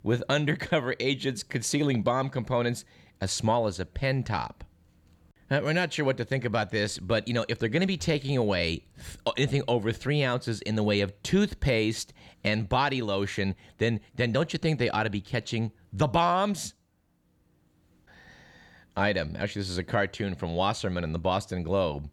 with undercover agents concealing bomb components as small as a pen top. Now, we're not sure what to think about this but you know if they're going to be taking away th- anything over three ounces in the way of toothpaste and body lotion then then don't you think they ought to be catching the bombs. Item. Actually, this is a cartoon from Wasserman in the Boston Globe.